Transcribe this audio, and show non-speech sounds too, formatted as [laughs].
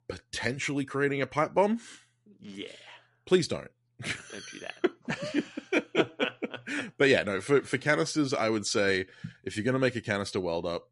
potentially creating a pipe bomb. Yeah, please don't. Don't do that. [laughs] But yeah, no. For, for canisters, I would say if you're going to make a canister weld up,